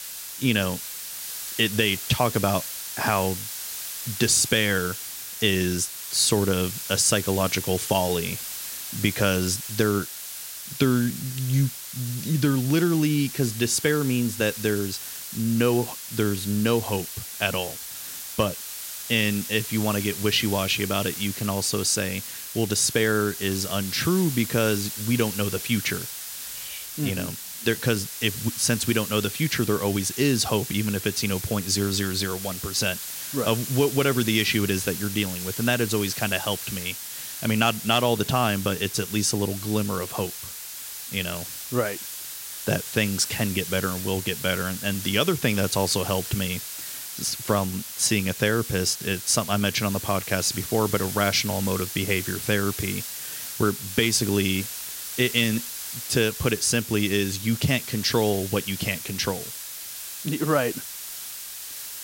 you know it, they talk about how despair is sort of a psychological folly because they're they' you they're literally because despair means that there's no there's no hope at all but and if you want to get wishy-washy about it you can also say well despair is untrue because we don't know the future mm-hmm. you know? Because if since we don't know the future, there always is hope, even if it's, you know, point zero zero zero one percent of wh- whatever the issue it is that you're dealing with. And that has always kind of helped me. I mean, not not all the time, but it's at least a little glimmer of hope, you know, right, that things can get better and will get better. And, and the other thing that's also helped me from seeing a therapist, it's something I mentioned on the podcast before, but a rational mode of behavior therapy where basically it, in to put it simply is you can't control what you can't control. Right.